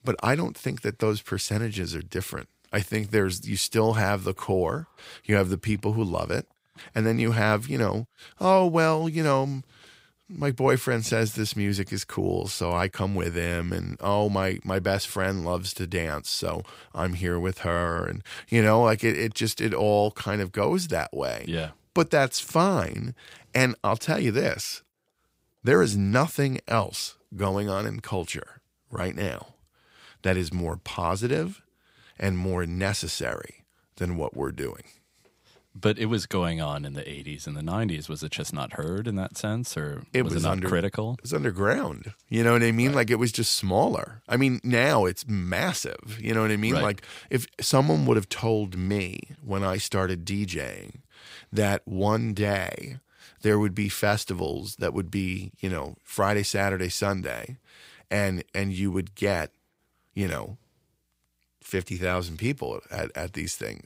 But I don't think that those percentages are different. I think there's – you still have the core. You have the people who love it. And then you have, you know, oh, well, you know – my boyfriend says this music is cool, so I come with him and oh my my best friend loves to dance, so I'm here with her and you know like it it just it all kind of goes that way. Yeah. But that's fine and I'll tell you this. There is nothing else going on in culture right now that is more positive and more necessary than what we're doing but it was going on in the 80s and the 90s was it just not heard in that sense or was it was it not under, critical? it was underground you know what i mean right. like it was just smaller i mean now it's massive you know what i mean right. like if someone would have told me when i started djing that one day there would be festivals that would be you know friday saturday sunday and and you would get you know 50,000 people at at these